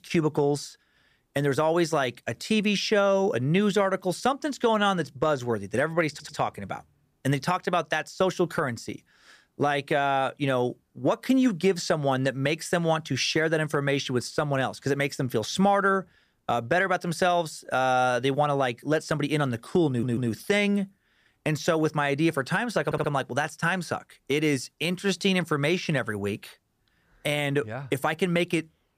cubicles and there's always like a tv show a news article something's going on that's buzzworthy that everybody's talking about and they talked about that social currency like uh, you know what can you give someone that makes them want to share that information with someone else because it makes them feel smarter uh, better about themselves uh, they want to like let somebody in on the cool new thing and so with my idea for Time Suck, I'm like, well, that's Time Suck. It is interesting information every week. And yeah. if I can make it